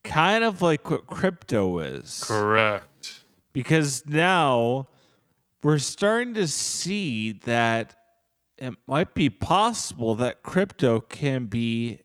kind of like what crypto is correct because now we're starting to see that it might be possible that crypto can be